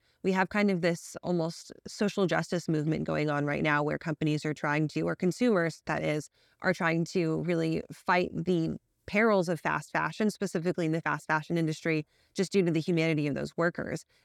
we have kind of this almost social justice movement going on right now where companies are trying to, or consumers that is, are trying to really fight the perils of fast fashion, specifically in the fast fashion industry, just due to the humanity of those workers.